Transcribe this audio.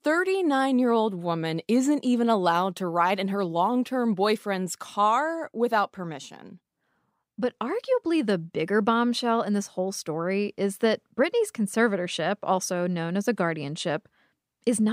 39 year old woman isn't even allowed to ride in her long term boyfriend's car without permission. But arguably, the bigger bombshell in this whole story is that Britney's conservatorship, also known as a guardianship, is